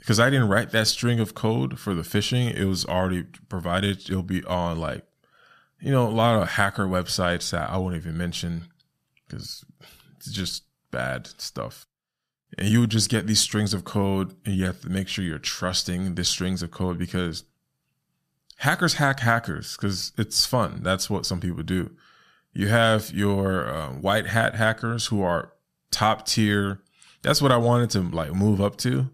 Because I didn't write that string of code for the phishing. It was already provided. It'll be on like, you know, a lot of hacker websites that I won't even mention because it's just bad stuff. And you would just get these strings of code and you have to make sure you're trusting the strings of code because hackers hack hackers because it's fun. That's what some people do. You have your uh, white hat hackers who are top tier. That's what I wanted to like move up to